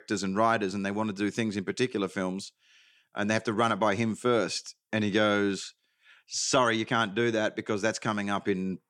and writers and they want to do things in particular films and they have to run it by him first, and he goes, Sorry, you can't do that because that's coming up in